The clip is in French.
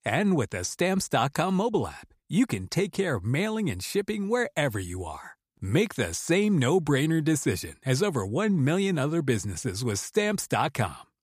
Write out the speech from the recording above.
and with the Stamps.com mobile app. You can take care of mailing and shipping wherever you are. Make the same no brainer decision as over 1 million other businesses with Stamps.com.